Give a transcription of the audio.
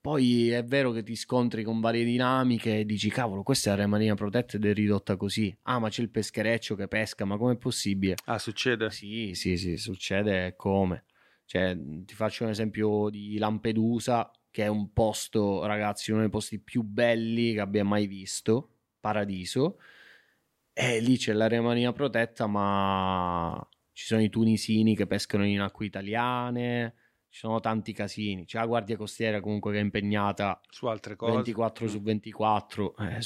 Poi è vero che ti scontri con varie dinamiche e dici cavolo, questa è la marina protetta ed è ridotta così. Ah, ma c'è il peschereccio che pesca, ma come è possibile? Ah, succede. Sì, sì, sì succede come? Cioè, ti faccio un esempio di Lampedusa, che è un posto, ragazzi, uno dei posti più belli che abbia mai visto, paradiso. E lì c'è l'area marina protetta, ma ci sono i tunisini che pescano in acque italiane. Ci sono tanti casini, c'è la guardia costiera comunque che è impegnata su altre cose 24 mm. su 24 eh,